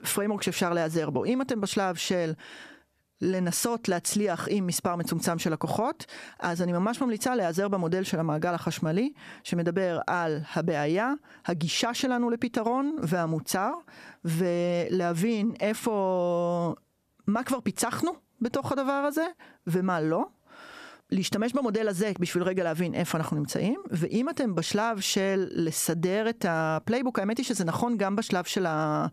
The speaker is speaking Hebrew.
פריימורק שאפשר להיעזר בו אם אתם בשלב של. לנסות להצליח עם מספר מצומצם של לקוחות אז אני ממש ממליצה להיעזר במודל של המעגל החשמלי שמדבר על הבעיה הגישה שלנו לפתרון והמוצר ולהבין איפה מה כבר פיצחנו בתוך הדבר הזה ומה לא להשתמש במודל הזה בשביל רגע להבין איפה אנחנו נמצאים ואם אתם בשלב של לסדר את הפלייבוק האמת היא שזה נכון גם בשלב של ה...